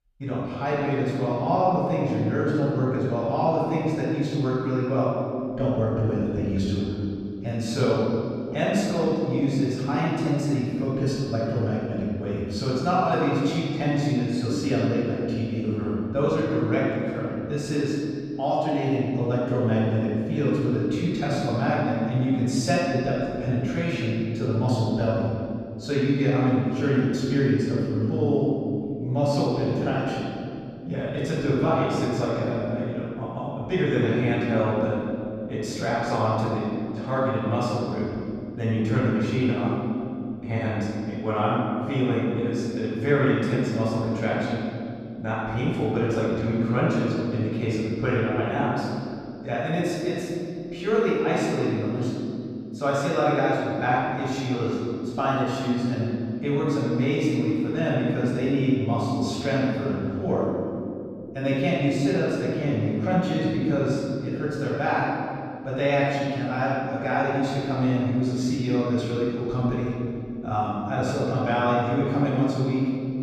you don't hydrate as well, all the things, your nerves don't work as well, all the things that used to work really well don't work the way that they used to work. And so M sculpt uses high intensity focused electromagnetic waves. So it's not one of these cheap tens units you'll see on late night TV. Those are direct current. This is alternating electromagnetic fields with a 2 tesla magnet and you can set the depth of penetration to the muscle belly so you get I mean I'm sure you experienced a full mm-hmm. muscle full bent- contraction yeah it's a device it's like a, a you know a, a bigger than a handheld but it straps on to the targeted muscle group then you turn the machine on and it, what I'm feeling is a very intense muscle contraction not painful, but it's like doing crunches. In the case of putting it on my abs, yeah, and it's it's purely isolating the muscle. So I see a lot of guys with back issues, Ugh. spine issues, and it works amazingly for them because they need muscle strength for their core, and they can't do sit-ups, they can't mm. do crunches because it hurts their back. But they actually can. I have a guy that used to come in. He was a CEO of this really cool company um, out of Silicon Valley, and he would come in once a week